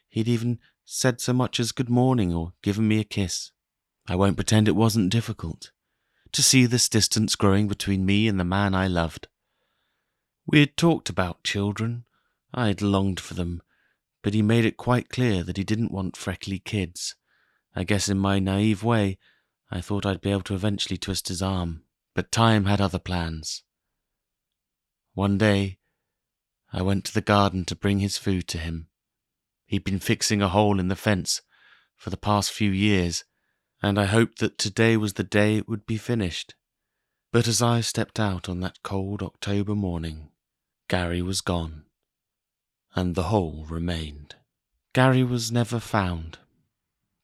he'd even said so much as good morning or given me a kiss I won't pretend it wasn't difficult to see this distance growing between me and the man I loved. We had talked about children; I had longed for them, but he made it quite clear that he didn't want freckly kids. I guess in my naive way I thought I'd be able to eventually twist his arm, but time had other plans. One day I went to the garden to bring his food to him. He'd been fixing a hole in the fence for the past few years. And I hoped that today was the day it would be finished. But as I stepped out on that cold October morning, Gary was gone. And the hole remained. Gary was never found.